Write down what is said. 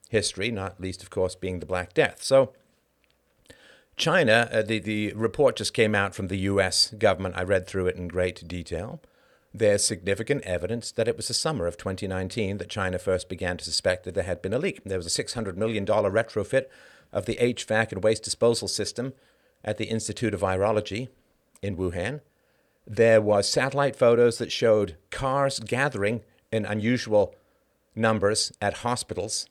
history not least of course being the black death so china uh, the, the report just came out from the u.s government i read through it in great detail there's significant evidence that it was the summer of 2019 that China first began to suspect that there had been a leak. There was a $600 million retrofit of the HVAC and waste disposal system at the Institute of Virology in Wuhan. There were satellite photos that showed cars gathering in unusual numbers at hospitals.